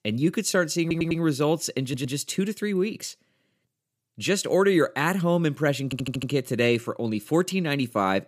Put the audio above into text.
and you could start seeing results in just two to three weeks. Just order your at home impression kit today for only